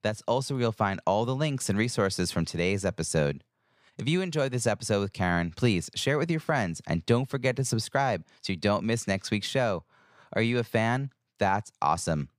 that's also where you'll find all the links and resources from today's episode if you enjoyed this episode with karen please share it with your friends and don't forget to subscribe so you don't miss next week's show are you a fan that's awesome